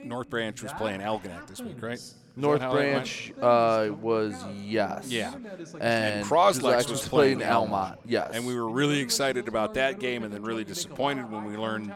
North Branch was playing Elginac this week, right? North Branch uh, was yes, yeah. And, and Croslex was playing Elmont, yes, and we were really excited about that game, and then really disappointed when we learned